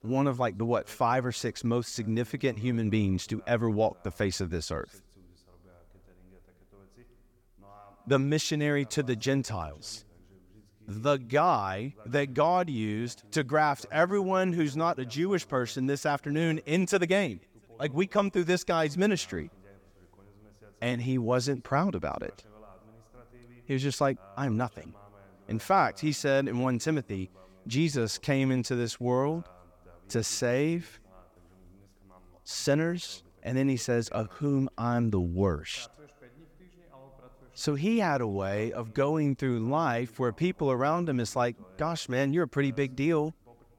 one of like the what five or six most significant human beings to ever walk the face of this earth the missionary to the gentiles the guy that God used to graft everyone who's not a Jewish person this afternoon into the game. Like, we come through this guy's ministry. And he wasn't proud about it. He was just like, I'm nothing. In fact, he said in 1 Timothy, Jesus came into this world to save sinners. And then he says, Of whom I'm the worst. So he had a way of going through life where people around him is like gosh man you're a pretty big deal